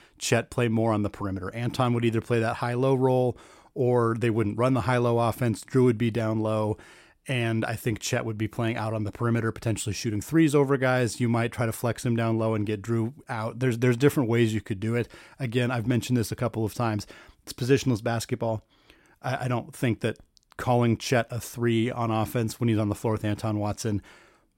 Chet play more on the perimeter. Anton would either play that high-low role. Or they wouldn't run the high low offense. Drew would be down low. And I think Chet would be playing out on the perimeter, potentially shooting threes over guys. You might try to flex him down low and get Drew out. There's, there's different ways you could do it. Again, I've mentioned this a couple of times. It's positionless basketball. I, I don't think that calling Chet a three on offense when he's on the floor with Anton Watson